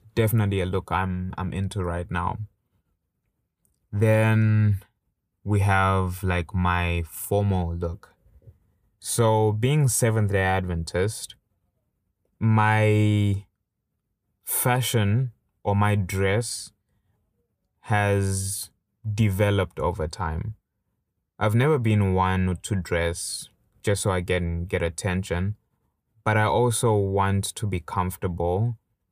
definitely a look I'm I'm into right now. Then we have like my formal look. So being seventh day Adventist, my fashion or my dress has developed over time. I've never been one to dress just so I can get attention, but I also want to be comfortable